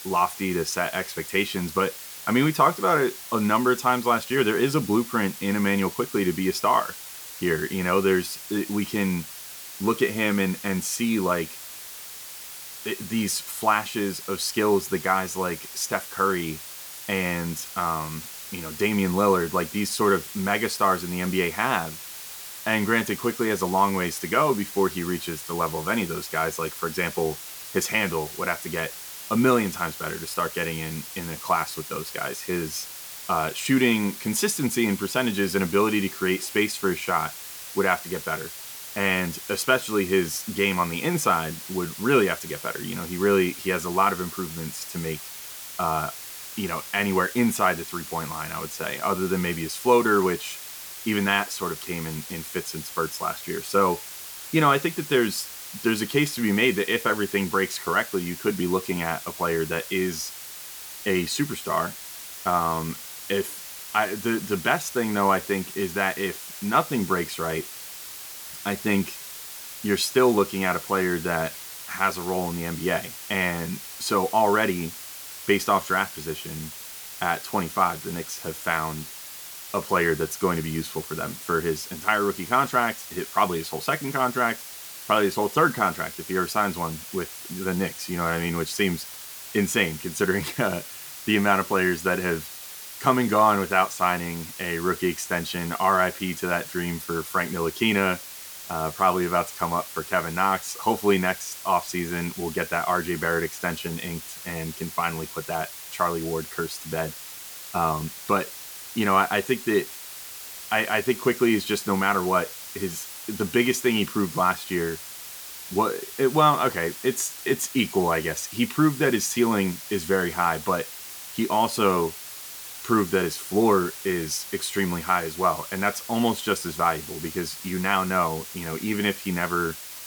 lofty to set expectations but I mean we talked about it a number of times last year there is a blueprint in Emmanuel Quickly to be a star here you know there's we can look at him and and see like th- these flashes of skills the guys like Steph Curry and um you know, Damian Lillard, like these sort of mega stars in the NBA have. And granted, quickly has a long ways to go before he reaches the level of any of those guys. Like, for example, his handle would have to get a million times better to start getting in in a class with those guys. His uh, shooting consistency and percentages and ability to create space for a shot would have to get better. And especially his game on the inside would really have to get better. You know, he really he has a lot of improvements to make. Uh, you know anywhere inside the three point line i would say other than maybe his floater which even that sort of came in, in fits and spurts last year so you know i think that there's there's a case to be made that if everything breaks correctly you could be looking at a player that is a superstar um, if i the, the best thing though i think is that if nothing breaks right i think you're still looking at a player that has a role in the nba and so already Based off draft position at 25, the Knicks have found a player that's going to be useful for them for his entire rookie contract, probably his whole second contract, probably his whole third contract, if he ever signs one with the Knicks. You know what I mean? Which seems insane considering uh, the amount of players that have come and gone without signing a rookie extension. RIP to that dream for Frank Millikena. Uh, probably about to come up for kevin knox hopefully next offseason we'll get that rj barrett extension inked and can finally put that charlie ward curse to bed um, but you know i, I think that i, I think quickly is just no matter what his the biggest thing he proved last year What? It, well okay it's it's equal i guess he proved that his ceiling is very high but he also prove that his floor is extremely high as well and that's almost just as valuable because you now know you know even if he never